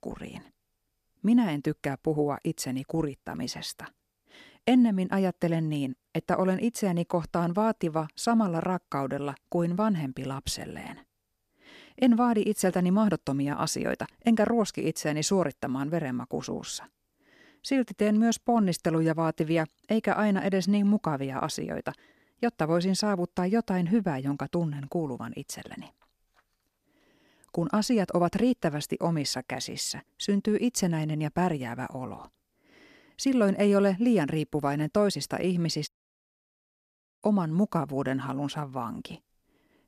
Minä en tykkää puhua itseni kurittamisesta. Ennemmin ajattelen niin, että olen itseäni kohtaan vaativa samalla rakkaudella kuin vanhempi lapselleen. En vaadi itseltäni mahdottomia asioita, enkä ruoski itseäni suorittamaan verenmakusuussa. Silti teen myös ponnisteluja vaativia, eikä aina edes niin mukavia asioita, jotta voisin saavuttaa jotain hyvää, jonka tunnen kuuluvan itselleni. Kun asiat ovat riittävästi omissa käsissä, syntyy itsenäinen ja pärjäävä olo. Silloin ei ole liian riippuvainen toisista ihmisistä oman mukavuuden halunsa vanki.